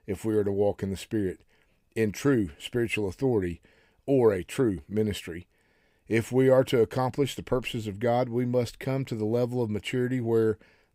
if we are to walk in the Spirit, in true spiritual authority, or a true ministry. If we are to accomplish the purposes of God, we must come to the level of maturity where